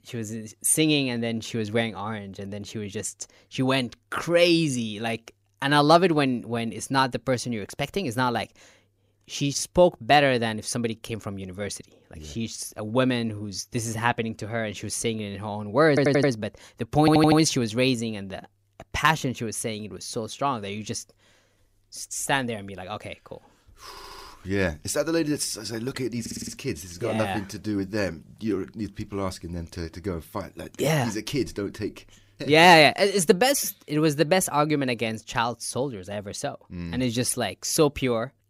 she was singing and then she was wearing orange and then she was just she went crazy. Like and I love it when, when it's not the person you're expecting. It's not like she spoke better than if somebody came from university. Like yeah. she's a woman who's this is happening to her and she was singing it in her own words, but the points she was raising and the passion she was saying it was so strong that you just stand there and be like, Okay, cool. Yeah. Is that the lady that's like, look at these kids. This has got yeah. nothing to do with them. you these people asking them to, to go fight. Like, yeah. these are kids. Don't take. yeah. yeah. It's the best. It was the best argument against child soldiers I ever saw. Mm. And it's just like so pure